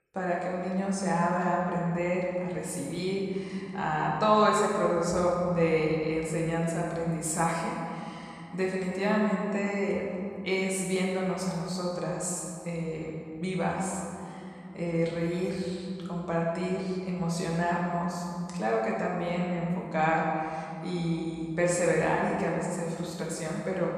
para que un niño se abra a aprender, a recibir, a todo ese proceso de enseñanza, aprendizaje. Definitivamente es viéndonos a nosotras eh, vivas. Eh, reír compartir emocionarnos claro que también enfocar y perseverar y que a veces hay frustración pero